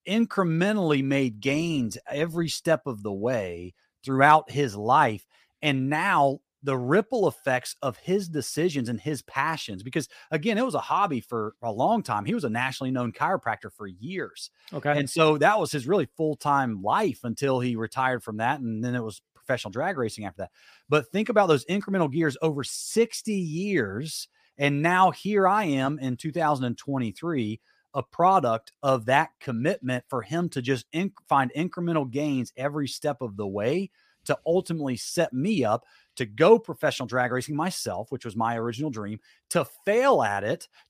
incrementally made gains every step of the way throughout his life and now the ripple effects of his decisions and his passions because again it was a hobby for a long time he was a nationally known chiropractor for years okay and so that was his really full-time life until he retired from that and then it was professional drag racing after that but think about those incremental gears over 60 years and now here I am in 2023, a product of that commitment for him to just inc- find incremental gains every step of the way to ultimately set me up to go professional drag racing myself, which was my original dream, to fail at it,